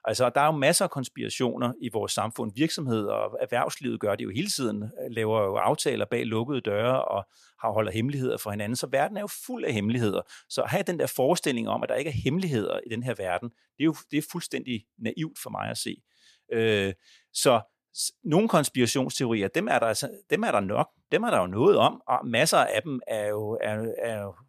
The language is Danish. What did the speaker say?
Altså, der er jo masser af konspirationer i vores samfund, virksomheder og erhvervslivet gør det jo hele tiden, laver jo aftaler bag lukkede døre, og har holder hemmeligheder for hinanden, så verden er jo fuld af hemmeligheder, så at have den der forestilling om, at der ikke er hemmeligheder i den her verden, det er jo det er fuldstændig naivt for mig at se. Øh, så, nogle konspirationsteorier, dem er, der, dem er der nok. Dem er der jo noget om, og masser af dem er jo er, er,